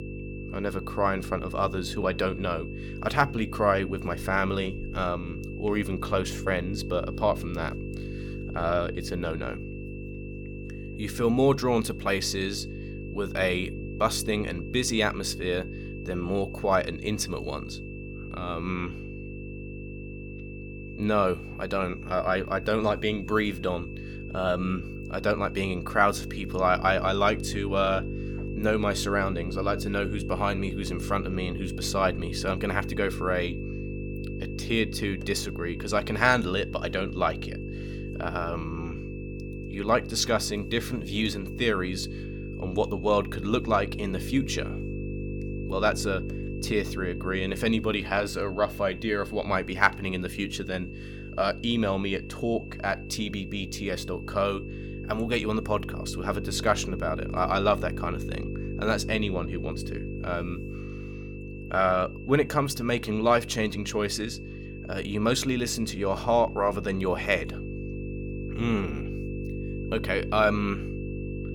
um, I never cry in front of others who I don't know. I'd happily cry with my family um, or even close friends, but apart from that. Uh, it's a no-no. you feel more drawn to places with a busting and busy atmosphere than more quiet and intimate ones um, No I don't I, I don't like being breathed on um, I don't like being in crowds of people i, I, I like to uh, know my surroundings. I like to know who's behind me, who's in front of me and who's beside me so I'm gonna have to go for a a tier two disagree because I can handle it but I don't like it. Um, you like discussing different views and theories on what the world could look like in the future. Well, that's a tier three agree. And if anybody has a rough idea of what might be happening in the future, then uh, email me at talk at tbbts.co and we'll get you on the podcast. We'll have a discussion about it. I, I love that kind of thing. and that's anyone who wants to. Um, uh, when it comes to making life-changing choices, uh, you mostly listen to your heart rather than your head. Hmm. okay, um